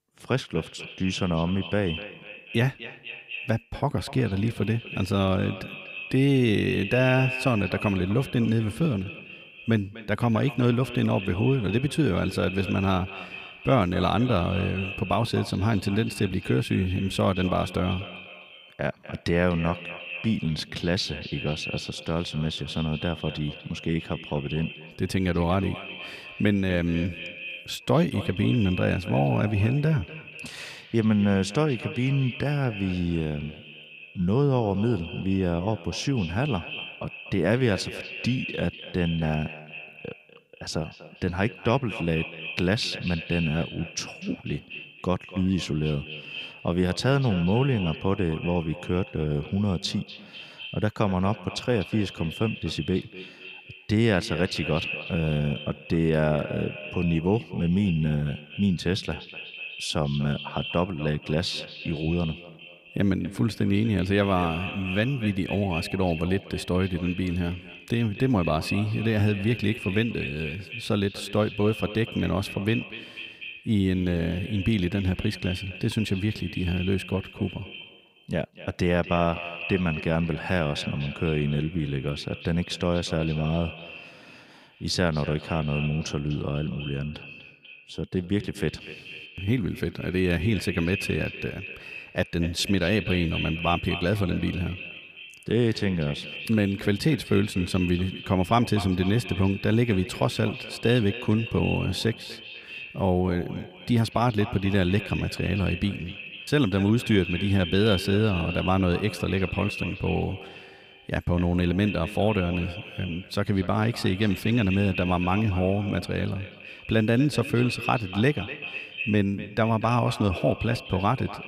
friskluftdyserne omme i bag. Ja. Hvad pokker sker der lige for det? Altså, der det er sådan, at der kommer lidt luft ind nede ved fødderne, men der kommer ikke noget luft ind op ved hovedet, og det betyder jo altså, at hvis man har børn eller andre øh, på bagsædet, som har en tendens til at blive kørsyge, så er den bare større. Ja, og det er jo nok bilens klasse, ikke også? Altså størrelsemæssigt og sådan noget. Derfor de måske ikke har proppet ind. Det tænker du ret i. Men øhm støj i kabinen, Andreas. Hvor er vi henne der? Jamen, støj i kabinen, der er vi øh, noget over middel. Vi er op på syv og halv, og det er vi altså fordi, at den er øh, altså, den har ikke dobbelt glas, men den er utrolig godt lydisoleret. Og vi har taget nogle målinger på det, hvor vi kørte øh, 110, og der kommer den op på 83,5 dB. Det er altså rigtig godt, øh, og det er øh, på niveau med min, øh, min Tesla, som øh, har dobbelt glas i ruderne. Jamen, fuldstændig enig. Altså, jeg var vanvittigt overrasket over, hvor lidt det støjte i den bil her. Det, det må jeg bare sige. Det, jeg havde virkelig ikke forventet øh, så lidt støj, både fra dæk, men også fra vind, i en, øh, i en bil i den her prisklasse. Det synes jeg virkelig, de har løst godt, Cooper. Ja, og det er bare det, man gerne vil have også, når man kører i en elbil, ikke også? At den ikke støjer særlig meget, især når du ikke har noget motorlyd og alt muligt andet. Så det er virkelig fedt. Helt vildt fedt, og det er helt sikker med til, at, at den smitter af på en, og man bare bliver glad for den bil her. Det tænker jeg også. Men kvalitetsfølelsen, som vi kommer frem til som det næste punkt, der ligger vi trods alt stadigvæk kun på 6. Og de har sparet lidt på de der lækre materialer i bilen. Selvom der var udstyret med de her bedre sæder, og der var noget ekstra lækker polstring på, ja, på nogle elementer og fordørene, øhm, så kan vi bare ikke se igennem fingrene med, at der var mange hårde materialer. Blandt andet så føles rettet lækkert, men der var bare også noget hård plads på rettet,